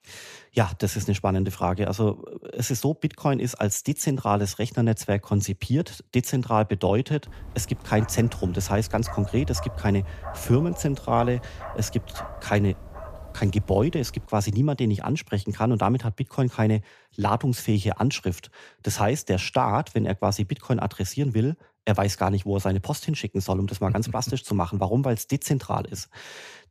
Ja, das ist eine spannende Frage. Also es ist so, Bitcoin ist als dezentrales Rechnernetzwerk konzipiert. Dezentral bedeutet, es gibt kein Zentrum. Das heißt ganz konkret, es gibt keine Firmenzentrale, es gibt keine kein Gebäude, es gibt quasi niemanden, den ich ansprechen kann. Und damit hat Bitcoin keine ladungsfähige Anschrift. Das heißt, der Staat, wenn er quasi Bitcoin adressieren will. Er weiß gar nicht, wo er seine Post hinschicken soll, um das mal ganz plastisch zu machen. Warum? Weil es dezentral ist.